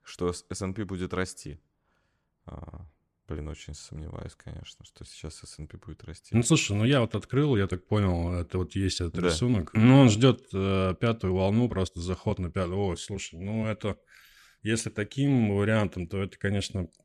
Что S&P будет расти. Блин, очень сомневаюсь, конечно, что сейчас S&P будет расти. Ну слушай, ну я вот открыл, я так понял, это вот есть этот да. рисунок. но он ждет э, пятую волну просто заход на пятую. О, слушай, ну это если таким вариантом, то это конечно